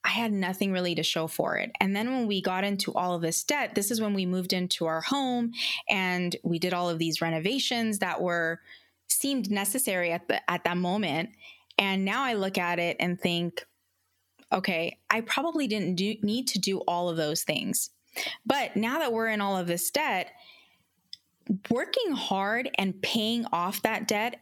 I had nothing really to show for it. And then when we got into all of this debt, this is when we moved into our home, and we did all of these renovations that were seemed necessary at the at that moment. And now I look at it and think, okay, I probably didn't do, need to do all of those things. But now that we're in all of this debt. Working hard and paying off that debt